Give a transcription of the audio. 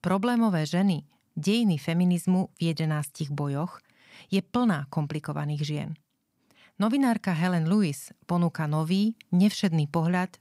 Problémové ženy: dejiny feminizmu v 11 bojoch je plná komplikovaných žien. Novinárka Helen Lewis ponúka nový, nevšedný pohľad